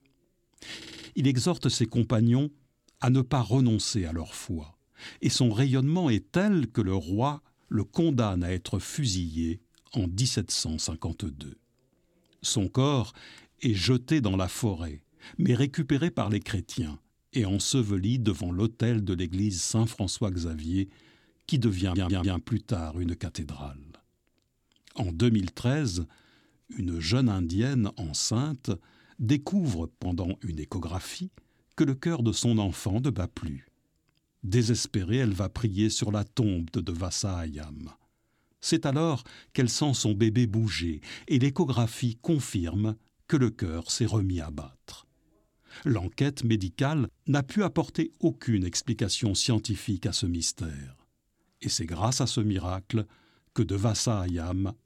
Il exhorte ses compagnons à ne pas renoncer à leur foi. Et son rayonnement est tel que le roi le condamne à être fusillé en 1752. Son corps. Et jeté dans la forêt, mais récupéré par les chrétiens, et ensevelie devant l'hôtel de l'église Saint-François-Xavier, qui devient plus tard une cathédrale. En 2013, une jeune Indienne enceinte découvre pendant une échographie que le cœur de son enfant ne bat plus. Désespérée, elle va prier sur la tombe de, de Vassahayam. C'est alors qu'elle sent son bébé bouger, et l'échographie confirme que le cœur s'est remis à battre l'enquête médicale n'a pu apporter aucune explication scientifique à ce mystère et c'est grâce à ce miracle que de Vassa Ayam